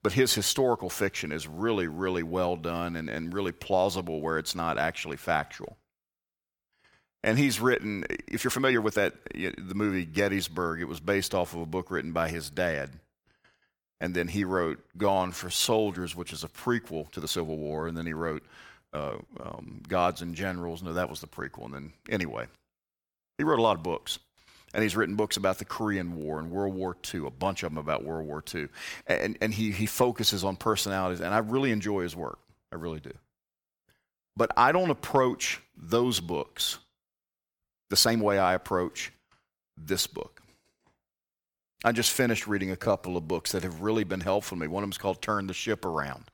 but his historical fiction is really really well done and, and really plausible where it's not actually factual and he's written if you're familiar with that the movie gettysburg it was based off of a book written by his dad and then he wrote gone for soldiers which is a prequel to the civil war and then he wrote uh, um, gods and generals no that was the prequel and then anyway he wrote a lot of books and he's written books about the Korean War and World War II, a bunch of them about World War II. And, and he, he focuses on personalities. And I really enjoy his work. I really do. But I don't approach those books the same way I approach this book. I just finished reading a couple of books that have really been helpful to me. One of them is called Turn the Ship Around.